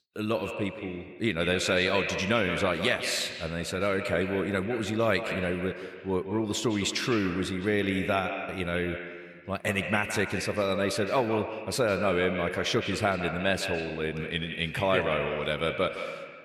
a lot of people, you know, they'll say, Oh, did you know? He's like, Yes. And they said, oh, okay, well, you know, what was he like? You know, were, were, were all the stories true? Was he really that, you know, like enigmatic and stuff like that? And they said, Oh, well, I say I know him, like I shook his hand in the mess hall in in, in, in Cairo yeah. or whatever. But